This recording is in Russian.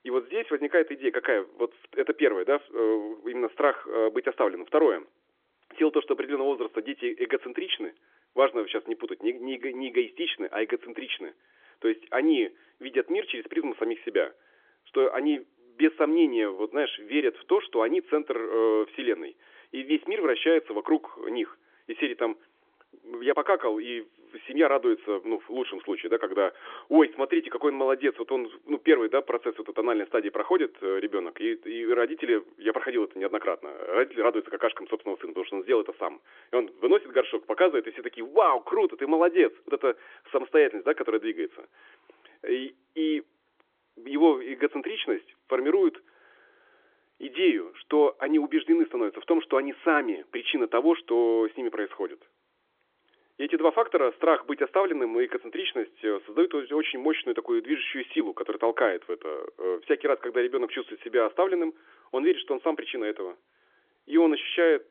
И вот здесь возникает идея, какая... Вот это первое, да, э, именно страх э, быть оставленным. Второе. Тело то, что определенного возраста дети эгоцентричны. Важно сейчас не путать. Не, не, эго, не эгоистичны, а эгоцентричны. То есть, они видят мир через призму самих себя что они без сомнения, вот знаешь, верят в то, что они центр э, вселенной. И весь мир вращается вокруг них. И серии там «Я покакал», и семья радуется ну в лучшем случае, да, когда «Ой, смотрите, какой он молодец!» Вот он, ну, первый, да, процесс вот этой тональной стадии проходит э, ребенок, и, и родители, я проходил это неоднократно, родители радуются какашкам собственного сына, потому что он сделал это сам. И он выносит горшок, показывает, и все такие «Вау, круто! Ты молодец!» Вот эта самостоятельность, да, которая двигается. И, и... Его эгоцентричность формирует идею, что они убеждены становятся в том, что они сами причина того, что с ними происходит. И эти два фактора, страх быть оставленным и эгоцентричность, создают очень мощную такую движущую силу, которая толкает в это. Всякий раз, когда ребенок чувствует себя оставленным, он верит, что он сам причина этого. И он ощущает